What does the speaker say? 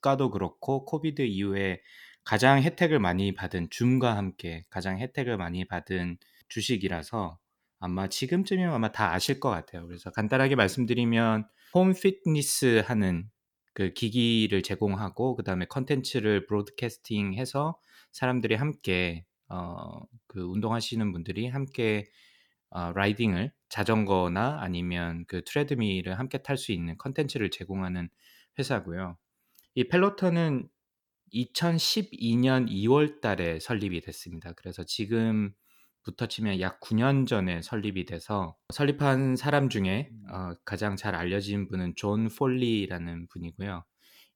그렇고 코비드 이후에 가장 혜택을 많이 받은 주과 함께 가장 혜택을 많이 받은 주식이라서 아마 지금쯤이면 아마 다 아실 것 같아요. 그래서 간단하게 말씀드리면 홈 피트니스 하는. 그 기기를 제공하고 그 다음에 컨텐츠를 브로드캐스팅해서 사람들이 함께 어그 운동하시는 분들이 함께 어, 라이딩을 자전거나 아니면 그 트레드미를 함께 탈수 있는 컨텐츠를 제공하는 회사고요. 이 펠로턴은 2012년 2월달에 설립이 됐습니다. 그래서 지금 부터 치면 약 9년 전에 설립이 돼서 설립한 사람 중에 어 가장 잘 알려진 분은 존 폴리라는 분이고요.